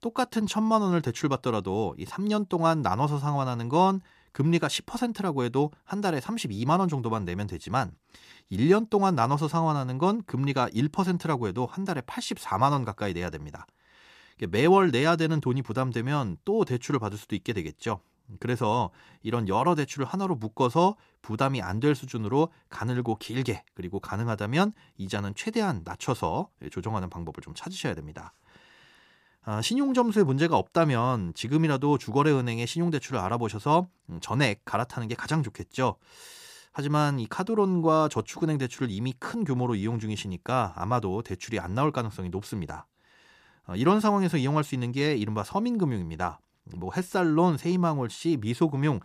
1000만원을 대출받더라도 이 3년 동안 나눠서 상환하는 건 금리가 10%라고 해도 한 달에 32만원 정도만 내면 되지만 1년 동안 나눠서 상환하는 건 금리가 1%라고 해도 한 달에 84만원 가까이 내야 됩니다. 매월 내야 되는 돈이 부담되면 또 대출을 받을 수도 있게 되겠죠. 그래서 이런 여러 대출을 하나로 묶어서 부담이 안될 수준으로 가늘고 길게, 그리고 가능하다면 이자는 최대한 낮춰서 조정하는 방법을 좀 찾으셔야 됩니다. 신용점수에 문제가 없다면 지금이라도 주거래은행의 신용대출을 알아보셔서 전액 갈아타는 게 가장 좋겠죠. 하지만 이 카드론과 저축은행 대출을 이미 큰 규모로 이용 중이시니까 아마도 대출이 안 나올 가능성이 높습니다. 이런 상황에서 이용할 수 있는 게 이른바 서민금융입니다. 뭐 햇살론 세이망월씨 미소금융